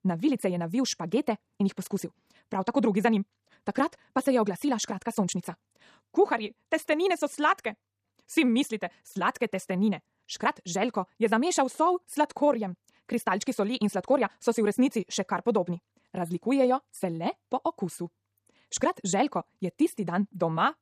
Na vilice je navil špagete in jih poskusil, prav tako drugi za njim. Takrat pa se je oglasila škrtka sončnica. Kuhari, testenine so sladke! Si mislite, sladke testenine? Škrat želko je zamešal sol s sladkorjem. Kristalčki soli in sladkorja so si v resnici še kar podobni - razlikujejo se le po okusu. Škrat želko je tisti dan doma